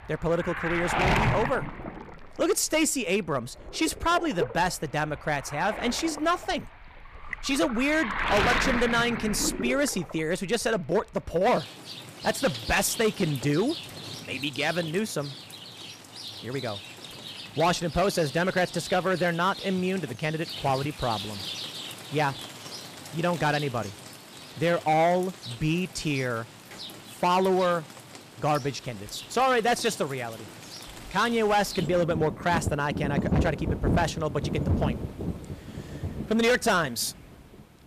their political careers will be over look at stacey abrams she's probably the best the democrats have and she's nothing She's a weird election denying conspiracy theorist who just said abort the poor. That's the best they can do? Maybe Gavin Newsom. Here we go. Washington Post says Democrats discover they're not immune to the candidate quality problem. Yeah, you don't got anybody. They're all B tier follower garbage candidates. Sorry, that's just the reality. Kanye West can be a little bit more crass than I can. I, I try to keep it professional, but you get the point. From the New York Times.